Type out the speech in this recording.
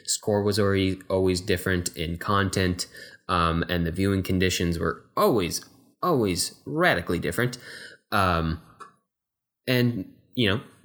score was already always different in content, um, and the viewing conditions were always, always radically different. Um and you know,